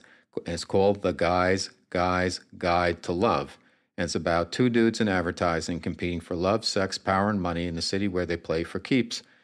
And it's called The Guys, Guys Guide to Love. And it's about two dudes in advertising competing for love, sex, power, and money in the city where they play for keeps,